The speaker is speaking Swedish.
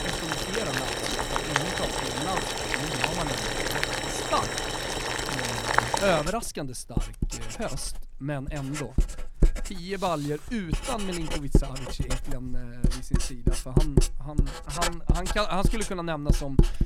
personifiera Lazio för att ingen pratar ju om Lazio. Nu gör man ingen så här jättestark. Eh, eller överraskande stark höst, men ändå. Tio baljer utan Melinkovic, egentligen, eh, vid sin sida. för Han, han, han, han, kan, han skulle kunna nämnas som